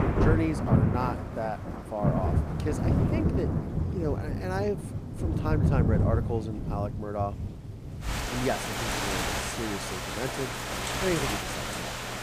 Journeys are not that far off because I think that, you know, and I've from time to time read articles in Alec Murdoch. And yes, I think the man is seriously demented, and I think he's a psychopath.